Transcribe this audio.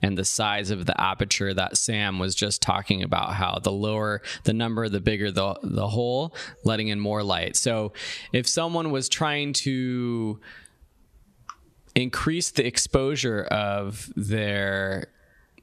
and the size of the aperture that sam was just talking about how the lower the number the bigger the, the hole letting in more light so if someone was trying to increase the exposure of their